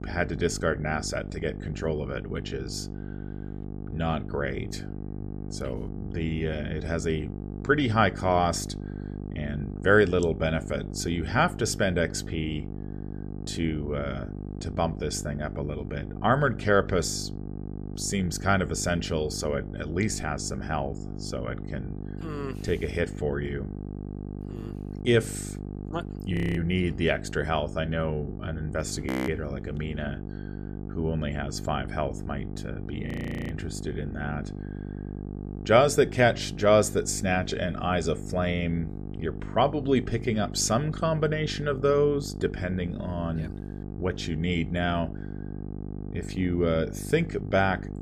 had to discard an asset to get control of it, which is. Not great, so the uh, it has a pretty high cost and very little benefit. So, you have to spend XP to uh, to bump this thing up a little bit. Armored Carapace seems kind of essential, so it at least has some health, so it can mm. take a hit for you mm. if what? you need the extra health. I know an investigator like Amina, who only has five health, might uh, be interested in that jaws that catch jaws that snatch and eyes of flame you're probably picking up some combination of those depending on yeah. what you need now if you uh, think back